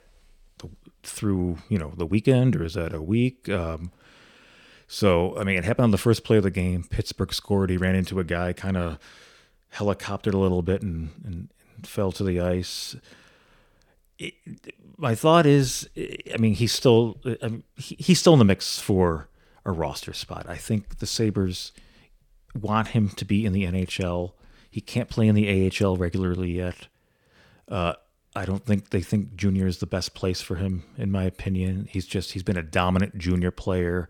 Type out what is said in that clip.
through you know the weekend or is that a week? Um, so I mean, it happened on the first play of the game. Pittsburgh scored. He ran into a guy, kind of helicoptered a little bit and, and fell to the ice it, it, my thought is i mean he's still I mean, he's still in the mix for a roster spot i think the sabres want him to be in the nhl he can't play in the ahl regularly yet uh, i don't think they think junior is the best place for him in my opinion he's just he's been a dominant junior player